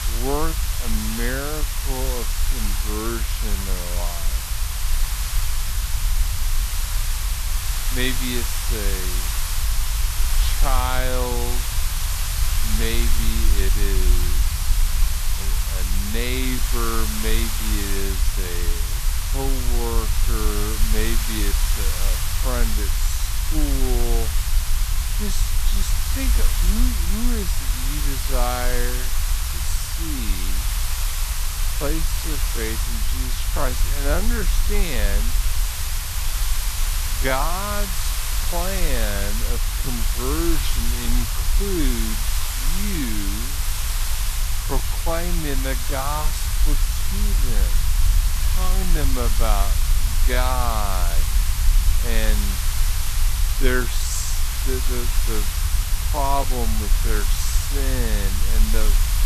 work a miracle of conversion in their life? Maybe it's a, a child. Maybe it is a, a neighbor. Maybe it is a, a co worker. Maybe it's a, a friend at school. Just just think of who, who is it you desire to see place their faith in Jesus Christ? And understand God's plan of conversion includes you proclaiming the gospel to them. Telling them about God and their, the, the, the problem with their sin and the